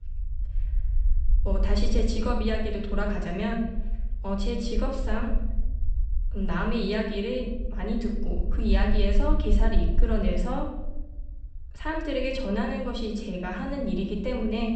어, 다시 제 직업 이야기로 돌아가자면 어, 제 직업상 남의 이야기를 많이 듣고 그 이야기에서 기사를 이끌어내서 사람들에게 전하는 것이 제가 하는 일이기 때문에